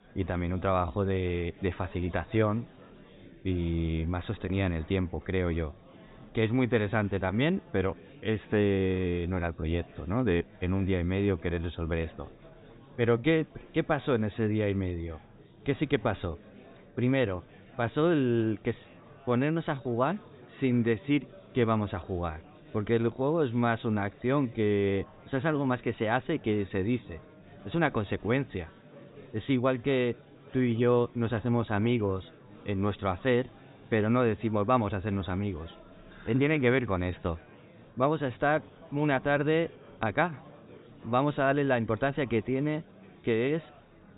y también un trabajo de, de facilitación y más sostenida en el tiempo creo yo que es muy interesante también pero este no era el proyecto no de en un día y medio querer resolver esto pero, ¿qué, ¿qué pasó en ese día y medio? ¿Qué sí que pasó? Primero, pasó el que es ponernos a jugar sin decir que vamos a jugar. Porque el juego es más una acción que. O sea, es algo más que se hace que se dice. Es una consecuencia. Es igual que tú y yo nos hacemos amigos en nuestro hacer, pero no decimos vamos a hacernos amigos. Tiene que ver con esto. Vamos a estar una tarde acá. Vamos a darle la importancia que tiene que es